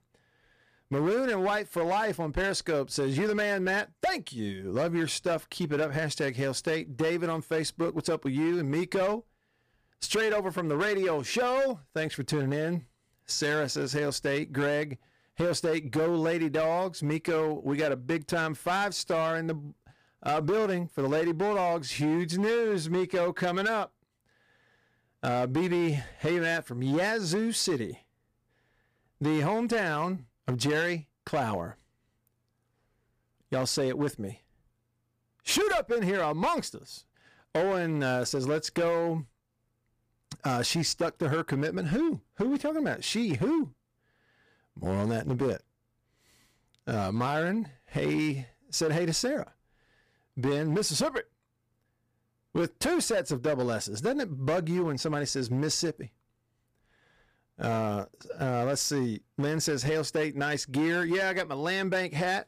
Maroon and White for Life on Periscope says, You the man, Matt. Thank you. Love your stuff. Keep it up. Hashtag Hail State. David on Facebook, what's up with you? And Miko, straight over from the radio show. Thanks for tuning in. Sarah says, Hail State. Greg, Hail State, go Lady Dogs. Miko, we got a big time five star in the uh, building for the Lady Bulldogs. Huge news, Miko, coming up. Uh, BB, hey Matt from Yazoo City, the hometown of Jerry Clower. Y'all say it with me. Shoot up in here amongst us. Owen uh, says, let's go. Uh, she stuck to her commitment. Who? Who are we talking about? She, who? More on that in a bit. Uh, Myron, hey, said hey to Sarah. Ben, Mississippi. With two sets of double S's. Doesn't it bug you when somebody says Mississippi? Uh, uh, let's see. Lynn says, Hail State, nice gear. Yeah, I got my Land Bank hat.